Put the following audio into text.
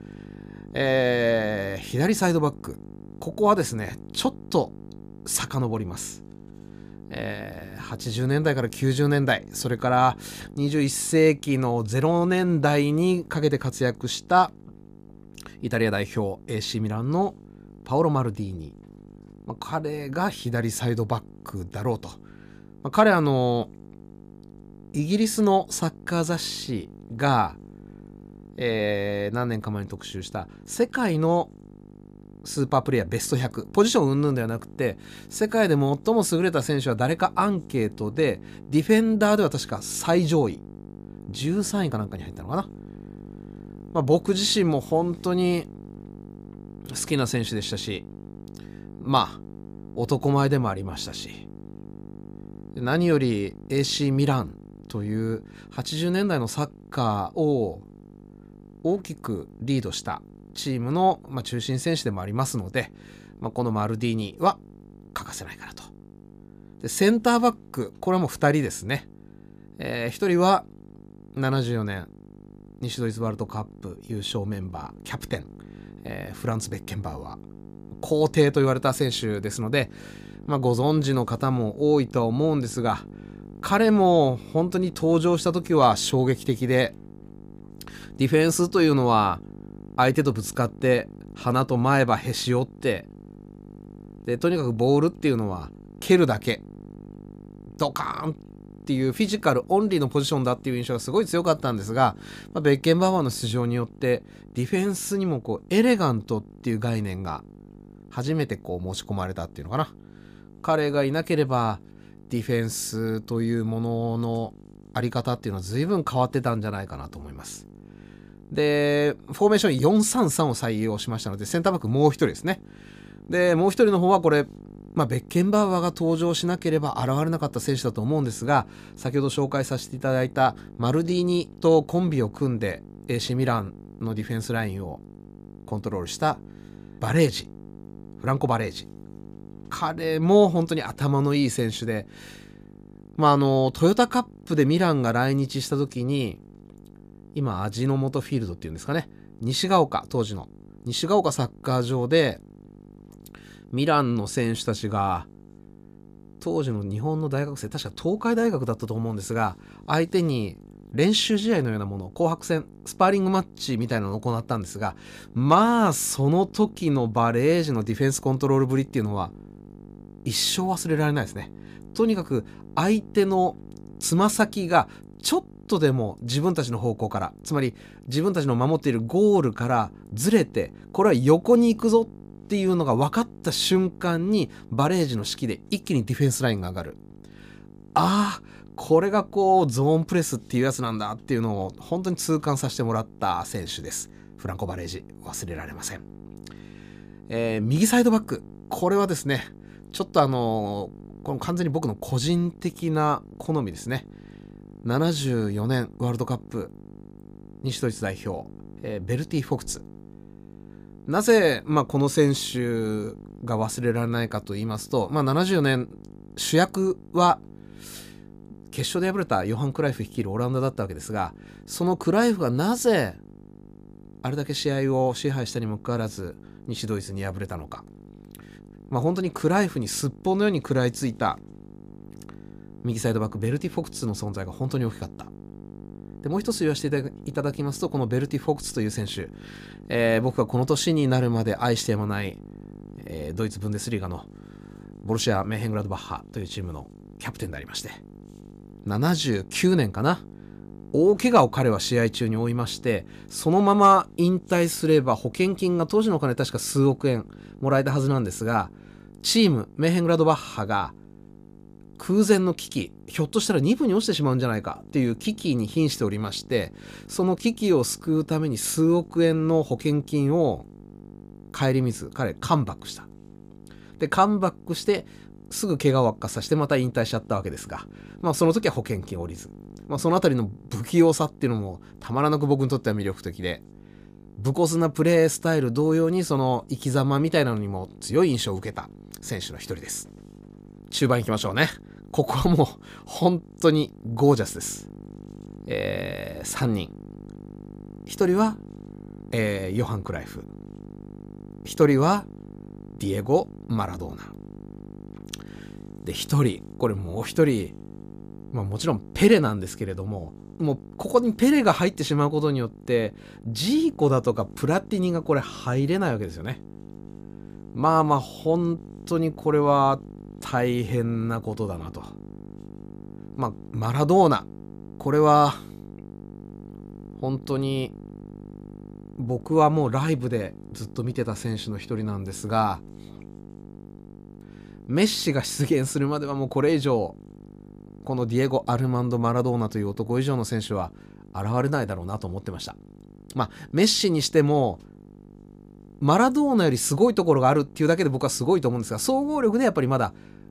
。えー、左サイドバック。ここはですね、ちょっと遡ります。えー、80年代から90年代、それから21世紀の0年代にかけて活躍した、イタリア代表、AC ミランのパオロ・マルディーニ。まあ、彼が左サイドバックだろうと。まあ、彼あの、イギリスのサッカー雑誌が、えー、何年か前に特集した、世界のスーパープレイヤーベスト100。ポジションうんぬんではなくて、世界で最も優れた選手は誰かアンケートで、ディフェンダーでは確か最上位。13位かなんかに入ったのかな。まあ、僕自身も本当に好きな選手でしたし、まあ男前でもありましたし何より AC ミランという80年代のサッカーを大きくリードしたチームの中心選手でもありますので、まあ、このマルディーニは欠かせないからと。でセンターバックこれはもう2人ですね、えー、1人は74年西ドイツワールドカップ優勝メンバーキャプテン、えー、フランツ・ベッケンバウは皇帝と言われた選手ですので、まあ、ご存知の方も多いと思うんですが、彼も本当に登場した時は衝撃的で、ディフェンスというのは相手とぶつかって、鼻と前歯へし折ってで、とにかくボールっていうのは蹴るだけ、ドカーンっていうフィジカルオンリーのポジションだっていう印象がすごい強かったんですが、まあ、ベッケンバワーワの出場によって、ディフェンスにもこうエレガントっていう概念が初めてこう持ち込まれたっていうのかな。彼がいなければ、ディフェンスというもののあり方っていうのは随分変わってたんじゃないかなと思います。で、フォーメーション433を採用しましたので、センターバックもう一人ですね。で、もう一人の方はこれ、まあ、ベッケンバーバーが登場しなければ現れなかった選手だと思うんですが、先ほど紹介させていただいたマルディーニとコンビを組んで、シミランのディフェンスラインをコントロールしたバレージ。フランコ・バレージ。彼も本当に頭のいい選手で。ま、あの、トヨタカップでミランが来日した時に、今、味の素フィールドっていうんですかね。西川岡、当時の。西川岡サッカー場で、ミランの選手たちが、当時の日本の大学生、確か東海大学だったと思うんですが、相手に、練習試合のようなもの、紅白戦、スパーリングマッチみたいなのを行ったんですが、まあ、その時のバレージのディフェンスコントロールぶりっていうのは、一生忘れられないですね。とにかく、相手のつま先が、ちょっとでも自分たちの方向から、つまり、自分たちの守っているゴールからずれて、これは横に行くぞっていうのが分かった瞬間に、バレージの指揮で一気にディフェンスラインが上がる。ああ、これがこうゾーンプレスっていうやつなんだっていうのを本当に痛感させてもらった選手です。フランコ・バレージ。忘れられません、えー。右サイドバック。これはですね、ちょっとあのー、この完全に僕の個人的な好みですね。74年ワールドカップ、西ドイツ代表、えー、ベルティ・フォクツ。なぜ、まあこの選手が忘れられないかと言いますと、まあ74年主役は決勝で敗れたヨハン・クライフ率いるオランダだったわけですが、そのクライフがなぜ、あれだけ試合を支配したにもかかわらず、西ドイツに敗れたのか。まあ本当にクライフにすっぽんのように食らいついた、右サイドバック、ベルティ・フォクツの存在が本当に大きかった。で、もう一つ言わせていただきますと、このベルティ・フォクツという選手、えー、僕はこの年になるまで愛してもない、えー、ドイツ・ブンデスリーガの、ボルシア・メーヘングラド・バッハというチームのキャプテンでありまして、79年かな。大怪我を彼は試合中に負いまして、そのまま引退すれば保険金が当時のお金確か数億円もらえたはずなんですが、チーム、メヘングラドバッハが空前の危機、ひょっとしたら2分に落ちてしまうんじゃないかっていう危機に瀕しておりまして、その危機を救うために数億円の保険金を顧みず、彼カンバックした。で、カンバックして、すぐ怪我を悪化させてまた引退しちゃったわけですが、まあその時は保険金降りず、まあそのあたりの不器用さっていうのもたまらなく僕にとっては魅力的で、無骨なプレースタイル同様にその生き様みたいなのにも強い印象を受けた選手の一人です。中盤行きましょうね。ここはもう本当にゴージャスです。えー、三人。一人は、えー、ヨハン・クライフ。一人は、ディエゴ・マラドーナ。で、一人、これもう一人、まあもちろんペレなんですけれども、もうここにペレが入ってしまうことによって、ジーコだとかプラティニがこれ入れないわけですよね。まあまあ本当にこれは大変なことだなと。まあマラドーナ、これは本当に僕はもうライブでずっと見てた選手の一人なんですが、メッシが出現するまではもうこれ以上このディエゴ・アルマンド・マラドーナという男以上の選手は現れないだろうなと思ってましたまあメッシにしてもマラドーナよりすごいところがあるっていうだけで僕はすごいと思うんですが総合力でやっぱりまだ